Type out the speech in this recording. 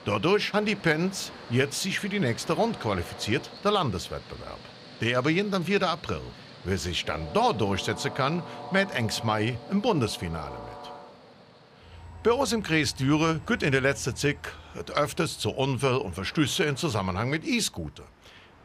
Dadurch haben die Pens jetzt sich für die nächste Runde qualifiziert, der Landeswettbewerb. Der beginnt am 4. April. Wer sich dann dort da durchsetzen kann, macht engst Mai im Bundesfinale mit. Bei uns im Kreis Düre gibt in der letzten Zick öfters zu Unfällen und Verstößen in Zusammenhang mit E-Scootern.